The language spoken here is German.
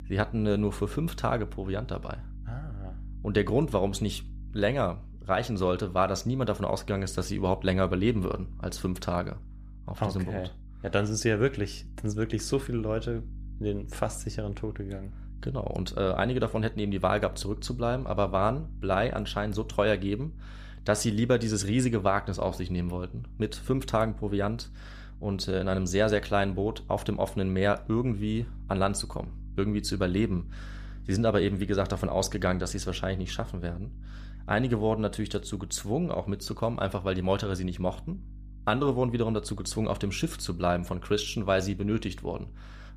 Sie hatten nur für fünf Tage Proviant dabei. Ah. Und der Grund, warum es nicht Länger reichen sollte, war, dass niemand davon ausgegangen ist, dass sie überhaupt länger überleben würden als fünf Tage auf diesem okay. Boot. Ja, dann sind sie ja wirklich, dann sind wirklich so viele Leute in den fast sicheren Tod gegangen. Genau. Und äh, einige davon hätten eben die Wahl gehabt, zurückzubleiben, aber waren Blei anscheinend so treu ergeben, dass sie lieber dieses riesige Wagnis auf sich nehmen wollten, mit fünf Tagen Proviant und äh, in einem sehr, sehr kleinen Boot auf dem offenen Meer irgendwie an Land zu kommen, irgendwie zu überleben. Sie sind aber eben, wie gesagt, davon ausgegangen, dass sie es wahrscheinlich nicht schaffen werden. Einige wurden natürlich dazu gezwungen, auch mitzukommen, einfach weil die Meuterer sie nicht mochten. Andere wurden wiederum dazu gezwungen, auf dem Schiff zu bleiben von Christian, weil sie benötigt wurden.